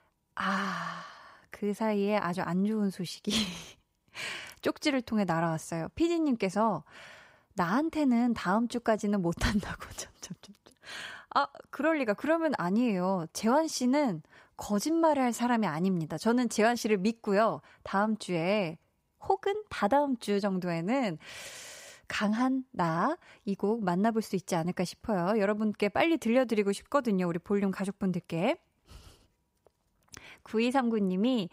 아, 그 사이에 아주 안 좋은 소식이 쪽지를 통해 날아왔어요. 피디님께서 나한테는 다음 주까지는 못한다고. 아, 그럴리가. 그러면 아니에요. 재환 씨는 거짓말을 할 사람이 아닙니다. 저는 재환 씨를 믿고요. 다음 주에, 혹은 다다음 주 정도에는 강한 나, 이곡 만나볼 수 있지 않을까 싶어요. 여러분께 빨리 들려드리고 싶거든요. 우리 볼륨 가족분들께. 923구 님이